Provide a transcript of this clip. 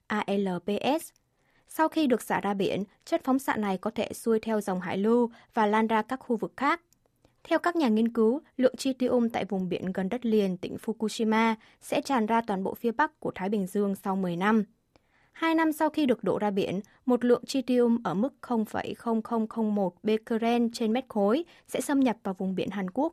ALPS. Sau khi được xả ra biển, chất phóng xạ này có thể xuôi theo dòng hải lưu và lan ra các khu vực khác. Theo các nhà nghiên cứu, lượng tritium tại vùng biển gần đất liền tỉnh Fukushima sẽ tràn ra toàn bộ phía bắc của Thái Bình Dương sau 10 năm. Hai năm sau khi được đổ ra biển, một lượng tritium ở mức 0,0001 becquerel trên mét khối sẽ xâm nhập vào vùng biển Hàn